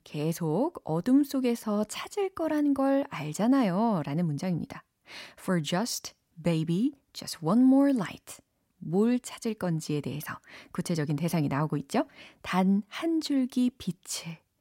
계속 어둠 속에서 찾을 거라는 걸 알잖아요 라는 문장입니다 (for just baby just one more light) 뭘 찾을 건지에 대해서 구체적인 대상이 나오고 있죠. 단한 줄기 빛. 을